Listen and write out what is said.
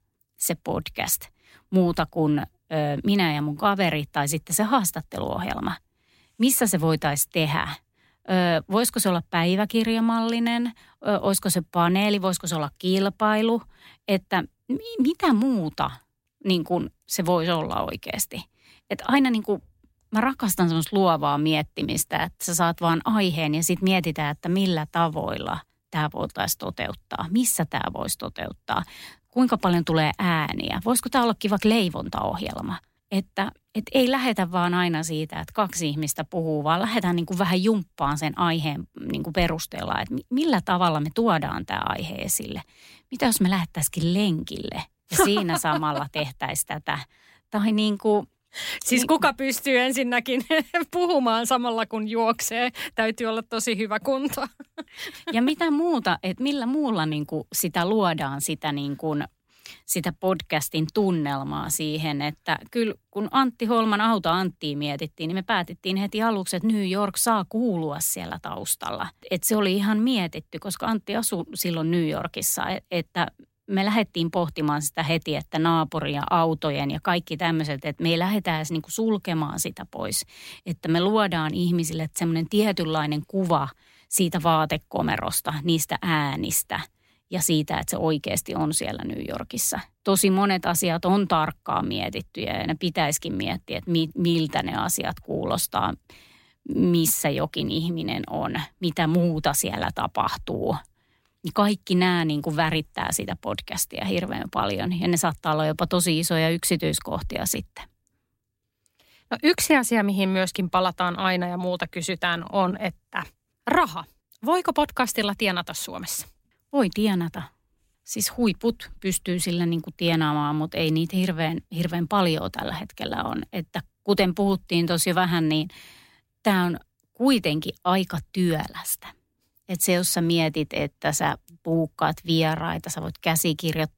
se podcast, muuta kuin ö, minä ja mun kaveri, tai sitten se haastatteluohjelma. Missä se voitaisiin tehdä? Ö, voisiko se olla päiväkirjamallinen, olisiko se paneeli, voisiko se olla kilpailu? Että mi, mitä muuta niin kun se voisi olla oikeasti? Et aina niin kuin mä rakastan semmoista luovaa miettimistä, että sä saat vaan aiheen ja sitten mietitään, että millä tavoilla tämä voitaisiin toteuttaa, missä tämä voisi toteuttaa, kuinka paljon tulee ääniä, voisiko tämä olla kiva leivontaohjelma, että et ei lähetä vaan aina siitä, että kaksi ihmistä puhuu, vaan lähdetään niinku vähän jumppaan sen aiheen niinku perusteella, että millä tavalla me tuodaan tämä aihe esille, mitä jos me lähettäisikin lenkille ja siinä samalla tehtäisiin tätä, tai niinku, Siis kuka pystyy ensinnäkin puhumaan samalla kun juoksee? Täytyy olla tosi hyvä kunto. Ja mitä muuta, että millä muulla sitä luodaan sitä podcastin tunnelmaa siihen, että kyllä kun Antti Holman Auta Anttiin mietittiin, niin me päätettiin heti aluksi, että New York saa kuulua siellä taustalla. Et se oli ihan mietitty, koska Antti asui silloin New Yorkissa, että... Me lähdettiin pohtimaan sitä heti, että naapuria, ja autojen ja kaikki tämmöiset, että me ei lähdetä edes sulkemaan sitä pois. Että me luodaan ihmisille semmoinen tietynlainen kuva siitä vaatekomerosta, niistä äänistä ja siitä, että se oikeasti on siellä New Yorkissa. Tosi monet asiat on tarkkaan mietitty ja ne pitäisikin miettiä, että miltä ne asiat kuulostaa, missä jokin ihminen on, mitä muuta siellä tapahtuu. Niin kaikki nämä niin kuin värittää sitä podcastia hirveän paljon, ja ne saattaa olla jopa tosi isoja yksityiskohtia sitten. No, yksi asia, mihin myöskin palataan aina ja muuta kysytään, on, että raha, voiko podcastilla tienata Suomessa? Voi tienata. Siis huiput pystyy sillä niin kuin tienaamaan, mutta ei niitä hirveän, hirveän paljon tällä hetkellä on, että Kuten puhuttiin tosi vähän, niin tämä on kuitenkin aika työlästä. Että se, jos sä mietit, että sä puukkaat vieraita, sä voit